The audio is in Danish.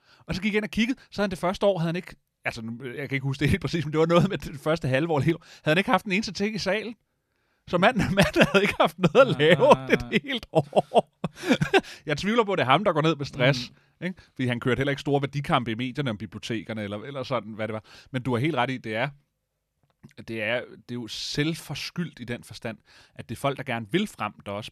Og så gik jeg ind og kiggede, så havde han det første år, havde han ikke, altså jeg kan ikke huske det helt præcis, men det var noget med det, det første halvår, det hele, havde han ikke haft en eneste ting i salen. Så mand, havde ikke haft noget nej, at lave nej, nej, nej. det helt år. Jeg tvivler på, at det er ham, der går ned med stress. Mm. Ikke? Fordi han kørte heller ikke store værdikampe i medierne om eller bibliotekerne, eller, eller, sådan, hvad det var. Men du har helt ret i, at det, er, at det er, det, er, det jo selvforskyldt i den forstand, at det er folk, der gerne vil frem, der også